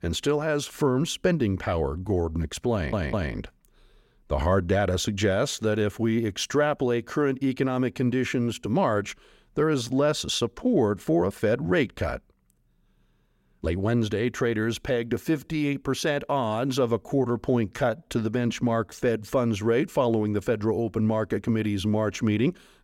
and still has firm spending power, Gordon explained. The hard data suggests that if we extrapolate current economic conditions to March, there is less support for a Fed rate cut. Late Wednesday, traders pegged a 58% odds of a quarter point cut to the benchmark Fed funds rate following the Federal Open Market Committee's March meeting,